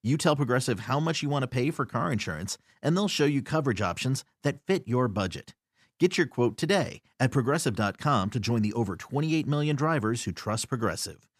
You tell Progressive how much you want to pay for car insurance, and they'll show you coverage options that fit your budget. Get your quote today at progressive.com to join the over 28 million drivers who trust Progressive.